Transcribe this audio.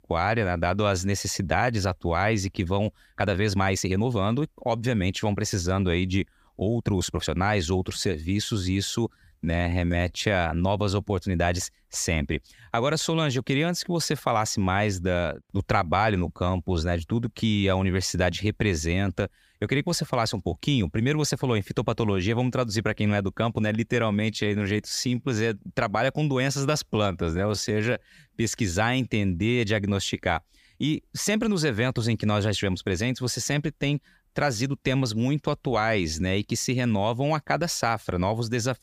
né? dado as necessidades atuais e que vão cada vez mais se renovando, obviamente, vão precisando aí de. Outros profissionais, outros serviços, isso né, remete a novas oportunidades sempre. Agora, Solange, eu queria antes que você falasse mais da, do trabalho no campus, né, de tudo que a universidade representa. Eu queria que você falasse um pouquinho. Primeiro você falou em fitopatologia, vamos traduzir para quem não é do campo, né, literalmente aí, no jeito simples, é trabalha com doenças das plantas, né, Ou seja, pesquisar, entender, diagnosticar. E sempre nos eventos em que nós já estivemos presentes, você sempre tem trazido temas muito atuais né, e que se renovam a cada safra, novos